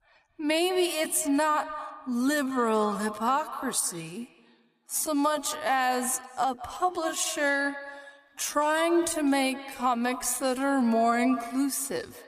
maybe it's not liberal hypocrisy, so much as a publisher trying to make comics that are more inclusive